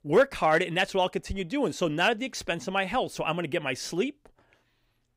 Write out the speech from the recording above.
work hard and that's what I'll continue doing. So not at the expense of my health. So I'm going to get my sleep